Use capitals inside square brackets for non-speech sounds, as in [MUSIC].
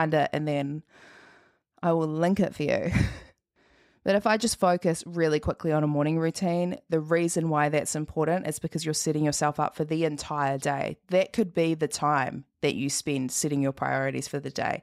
it and then. I will link it for you. [LAUGHS] but if I just focus really quickly on a morning routine, the reason why that's important is because you're setting yourself up for the entire day. That could be the time that you spend setting your priorities for the day.